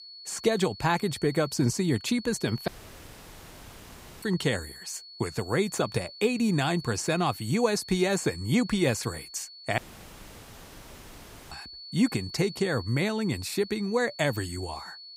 Schedule package pickups and see your cheapest and fastest different carriers. With rates up to 89% off USPS and UPS rates. And app, you can take care of mailing and shipping wherever you are.